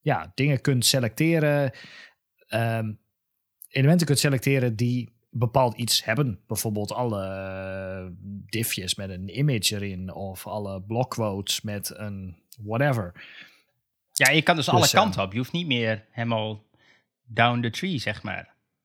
ja, dingen kunt selecteren, uh, elementen kunt selecteren die bepaald iets hebben. Bijvoorbeeld alle uh, divjes met een image erin of alle blokquotes met een whatever. Ja, je kan dus Plus, alle kanten uh, op. Je hoeft niet meer helemaal down the tree, zeg maar.